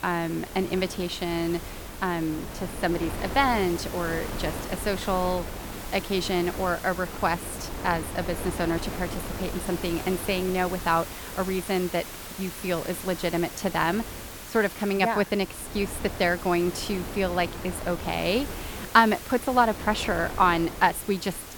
um, an invitation um, to somebody's event or just a social occasion or a request as a business owner to participate in something and saying no without a reason that you feel is legitimate to them, sort of coming up yeah. with an excuse that they're going to feel like is okay, um, it puts a lot of pressure on us. We just,